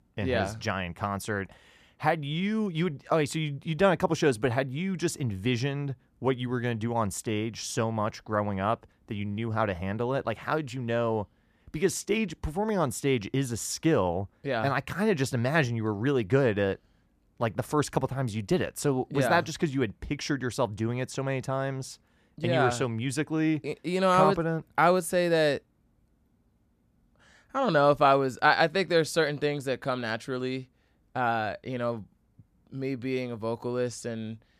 in yeah. his giant concert had you you okay? So you you done a couple shows, but had you just envisioned what you were going to do on stage so much growing up that you knew how to handle it? Like, how did you know? Because stage performing on stage is a skill, yeah. And I kind of just imagine you were really good at it, like the first couple times you did it. So was yeah. that just because you had pictured yourself doing it so many times, and yeah. you were so musically, you know, competent? I would, I would say that I don't know if I was. I, I think there's certain things that come naturally. Uh, you know, me being a vocalist and